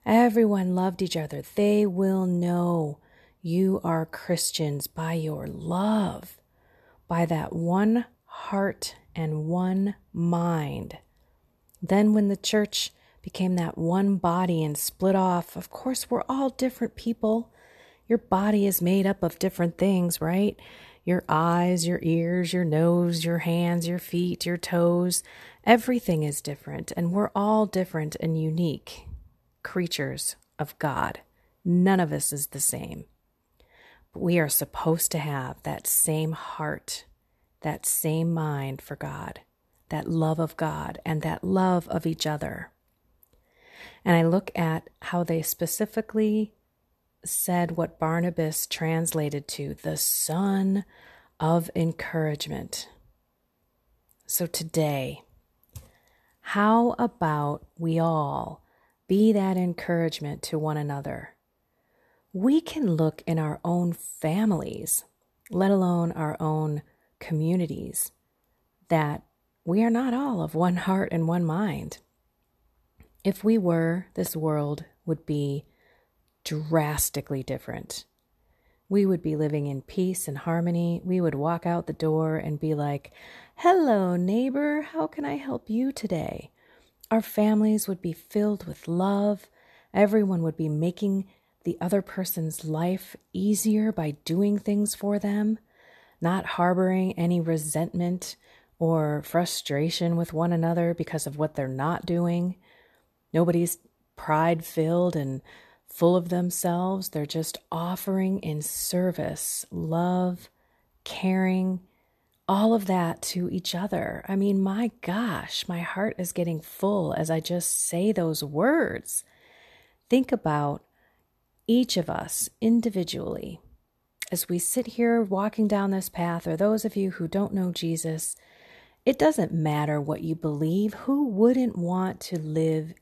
Everyone loved each other. They will know you are Christians by your love, by that one heart and one mind. Then when the church became that one body and split off. Of course, we're all different people. Your body is made up of different things, right? Your eyes, your ears, your nose, your hands, your feet, your toes. Everything is different and we're all different and unique creatures of God. None of us is the same. But we are supposed to have that same heart, that same mind for God, that love of God and that love of each other. And I look at how they specifically said what Barnabas translated to the son of encouragement. So, today, how about we all be that encouragement to one another? We can look in our own families, let alone our own communities, that we are not all of one heart and one mind. If we were, this world would be drastically different. We would be living in peace and harmony. We would walk out the door and be like, Hello, neighbor, how can I help you today? Our families would be filled with love. Everyone would be making the other person's life easier by doing things for them, not harboring any resentment or frustration with one another because of what they're not doing. Nobody's pride filled and full of themselves. They're just offering in service, love, caring, all of that to each other. I mean, my gosh, my heart is getting full as I just say those words. Think about each of us individually as we sit here walking down this path, or those of you who don't know Jesus. It doesn't matter what you believe, who wouldn't want to live